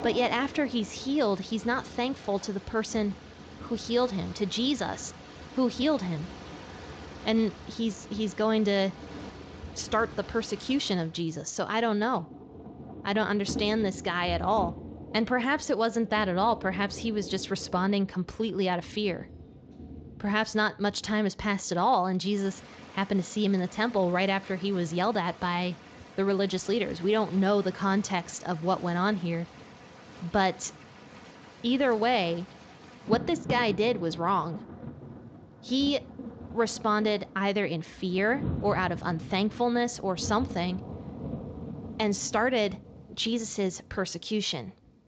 but yet after he's healed he's not thankful to the person who healed him to Jesus who healed him and he's he's going to start the persecution of Jesus so i don't know i don't understand this guy at all and perhaps it wasn't that at all perhaps he was just responding completely out of fear Perhaps not much time has passed at all, and Jesus happened to see him in the temple right after he was yelled at by the religious leaders. We don't know the context of what went on here, but either way, what this guy did was wrong. He responded either in fear or out of unthankfulness or something and started Jesus' persecution.